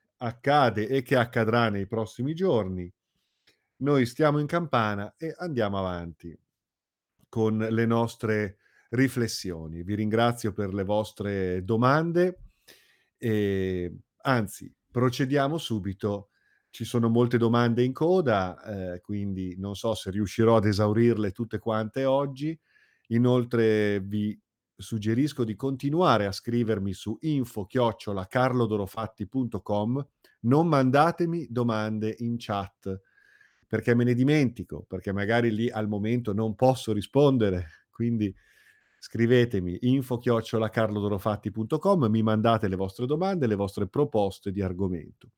accade e che accadrà nei prossimi giorni noi stiamo in campana e andiamo avanti con le nostre riflessioni. Vi ringrazio per le vostre domande. E, anzi, procediamo subito. Ci sono molte domande in coda, eh, quindi non so se riuscirò ad esaurirle tutte quante oggi. Inoltre vi suggerisco di continuare a scrivermi su info-carlodorofatti.com. Non mandatemi domande in chat perché me ne dimentico, perché magari lì al momento non posso rispondere, quindi scrivetemi info-ciocciolacarlodorofatti.com, mi mandate le vostre domande, le vostre proposte di argomento.